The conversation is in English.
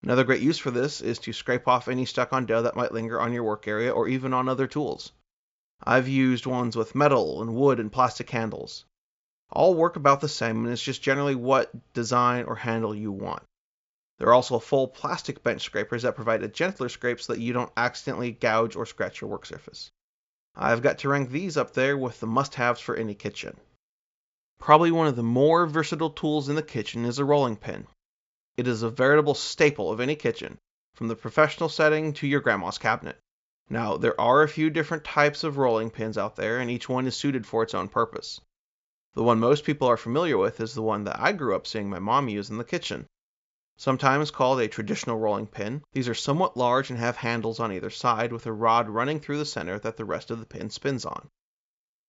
another great use for this is to scrape off any stuck on dough that might linger on your work area or even on other tools I've used ones with metal and wood and plastic handles all work about the same and it's just generally what design or handle you want there are also full plastic bench scrapers that provide a gentler scrape so that you don't accidentally gouge or scratch your work surface. I've got to rank these up there with the must haves for any kitchen. Probably one of the more versatile tools in the kitchen is a rolling pin. It is a veritable staple of any kitchen, from the professional setting to your grandma's cabinet. Now, there are a few different types of rolling pins out there, and each one is suited for its own purpose. The one most people are familiar with is the one that I grew up seeing my mom use in the kitchen. Sometimes called a traditional rolling pin, these are somewhat large and have handles on either side with a rod running through the center that the rest of the pin spins on.